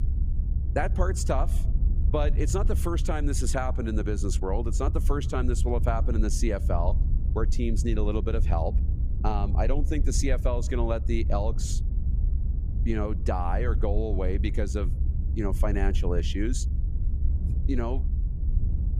that part's tough but it's not the first time this has happened in the business world it's not the first time this will have happened in the cfl where teams need a little bit of help um, i don't think the cfl is going to let the elks you know die or go away because of you know financial issues you know